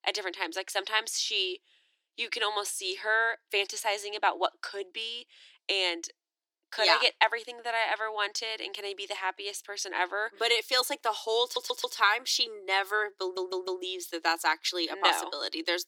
at different times. Like sometimes she, you can almost see her fantasizing about what could be and, could yeah. I get everything that I ever wanted? And can I be the happiest person ever? But it feels like the whole time she never believes that that's actually a possibility. No. There's